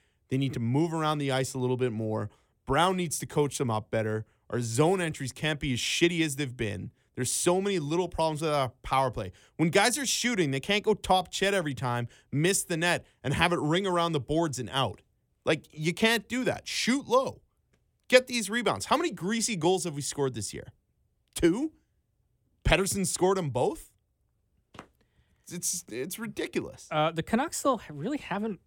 They need to move around the ice a little bit more. Brown needs to coach them up better. Our zone entries can't be as shitty as they've been there's so many little problems with our power play when guys are shooting they can't go top chit every time miss the net and have it ring around the boards and out like you can't do that shoot low get these rebounds how many greasy goals have we scored this year two pedersen scored them both it's, it's ridiculous uh, the canucks still really haven't